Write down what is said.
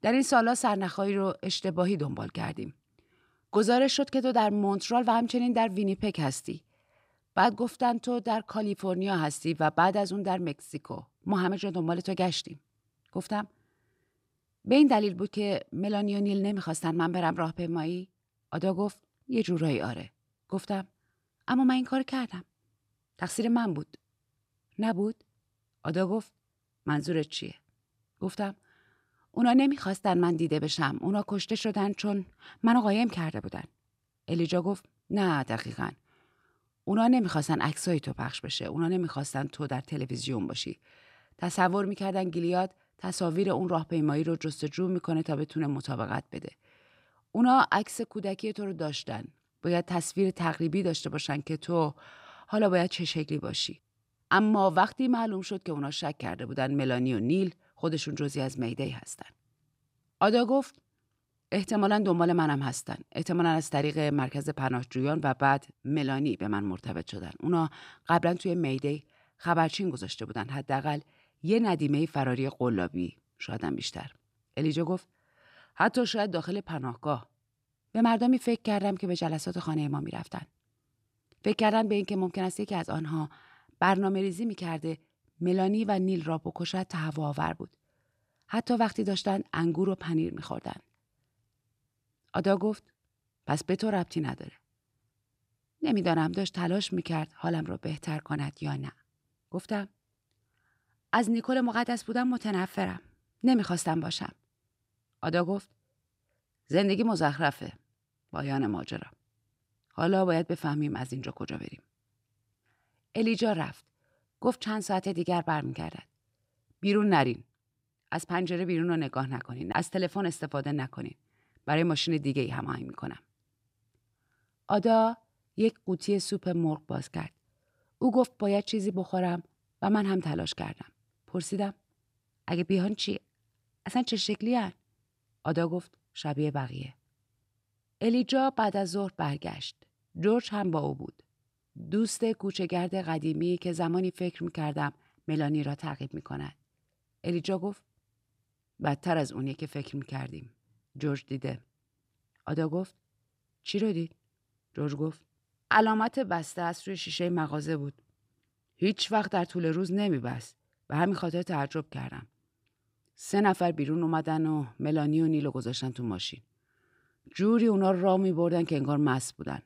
در این سالا سرنخهایی رو اشتباهی دنبال کردیم. گزارش شد که تو در مونترال و همچنین در وینیپک هستی. بعد گفتن تو در کالیفرنیا هستی و بعد از اون در مکزیکو. ما همه جا دنبال تو گشتیم. گفتم به این دلیل بود که ملانی و نیل نمیخواستن من برم راهپیمایی آدا گفت یه جورایی آره. گفتم اما من این کار کردم. تقصیر من بود. نبود؟ آدا گفت منظورت چیه؟ گفتم اونا نمیخواستن من دیده بشم اونا کشته شدن چون منو قایم کرده بودن الیجا گفت نه دقیقا اونا نمیخواستن عکسای تو پخش بشه اونا نمیخواستن تو در تلویزیون باشی تصور میکردن گیلیاد تصاویر اون راهپیمایی رو جستجو میکنه تا بتونه مطابقت بده اونا عکس کودکی تو رو داشتن باید تصویر تقریبی داشته باشن که تو حالا باید چه شکلی باشی اما وقتی معلوم شد که اونا شک کرده بودن ملانی و نیل خودشون جزی از میدی هستن. آدا گفت احتمالا دنبال منم هستن. احتمالا از طریق مرکز پناهجویان و بعد ملانی به من مرتبط شدن. اونا قبلا توی میدی خبرچین گذاشته بودن. حداقل یه ندیمه فراری قلابی شادم بیشتر. الیجا گفت حتی شاید داخل پناهگاه. به مردمی فکر کردم که به جلسات خانه ما میرفتن. فکر کردم به اینکه ممکن است یکی از آنها برنامه ریزی می ملانی و نیل را بکشد تهوع بود حتی وقتی داشتن انگور و پنیر میخوردن آدا گفت پس به تو ربطی نداره نمیدانم داشت تلاش میکرد حالم را بهتر کند یا نه گفتم از نیکل مقدس بودم متنفرم نمیخواستم باشم آدا گفت زندگی مزخرفه بایان ماجرا حالا باید بفهمیم از اینجا کجا بریم الیجا رفت گفت چند ساعت دیگر برمیگردد بیرون نرین از پنجره بیرون رو نگاه نکنین از تلفن استفاده نکنین برای ماشین دیگه ای هم می کنم. آدا یک قوطی سوپ مرغ باز کرد او گفت باید چیزی بخورم و من هم تلاش کردم پرسیدم اگه بیان چی؟ اصلا چه شکلی آدا گفت شبیه بقیه الیجا بعد از ظهر برگشت جورج هم با او بود دوست کوچه گرده قدیمی که زمانی فکر می کردم ملانی را تعقیب می کند. الیجا گفت بدتر از اونیه که فکر می کردیم. جورج دیده. آدا گفت چی رو دید؟ جورج گفت علامت بسته از روی شیشه مغازه بود. هیچ وقت در طول روز نمی بست و همین خاطر تعجب کردم. سه نفر بیرون اومدن و ملانی و نیلو گذاشتن تو ماشین. جوری اونا را می بردن که انگار مست بودن.